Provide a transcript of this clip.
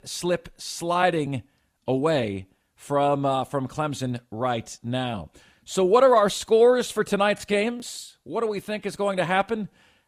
slip, sliding away. From uh, from Clemson right now. So, what are our scores for tonight's games? What do we think is going to happen?